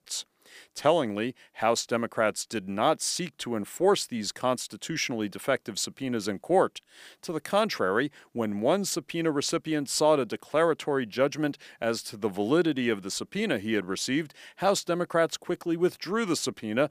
Tellingly, House Democrats did not seek to enforce these constitutionally defective subpoenas in court. To the contrary, when one subpoena recipient sought a declaratory judgment as to the validity of the subpoena he had received, House Democrats quickly withdrew the subpoena